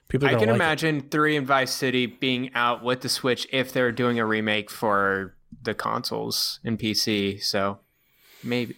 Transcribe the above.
People. Are I can like imagine it. 3 and Vice City being out with the Switch if they're doing a remake for the consoles and PC. So. Maybe